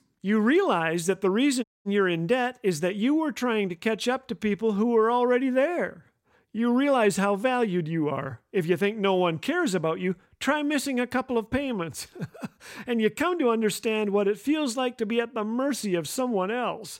You realize that the reason you're in debt is that you were trying to catch up to people who were already there. You realize how valued you are. If you think no one cares about you, Try missing a couple of payments, and you come to understand what it feels like to be at the mercy of someone else.